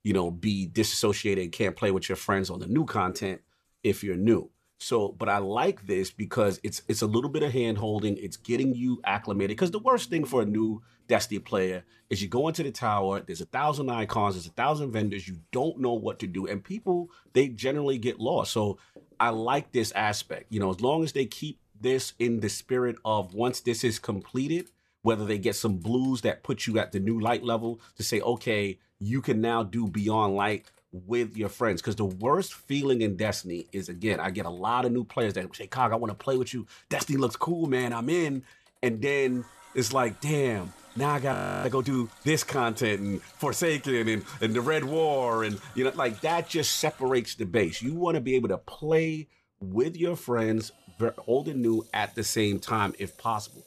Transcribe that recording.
you know, be disassociated and can't play with your friends on the new content if you're new. So, but I like this because it's it's a little bit of handholding. It's getting you acclimated because the worst thing for a new Destiny player is you go into the tower, there's a thousand icons, there's a thousand vendors, you don't know what to do and people they generally get lost. So, I like this aspect. You know, as long as they keep this in the spirit of once this is completed, whether they get some blues that put you at the new light level to say okay, you can now do beyond light with your friends because the worst feeling in destiny is again i get a lot of new players that say Cog, i want to play with you destiny looks cool man i'm in and then it's like damn now i gotta go do this content and forsaken and, and the red war and you know like that just separates the base you want to be able to play with your friends old and new at the same time if possible